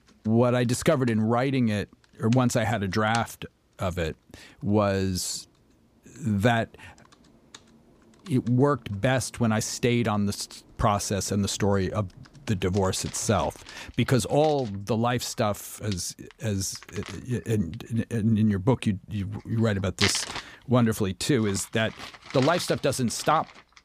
what I discovered in writing it, or once I had a draft of it, was that it worked best when I stayed on the process and the story of. The divorce itself because all the life stuff as as in in your book you you write about this wonderfully too is that the life stuff doesn't stop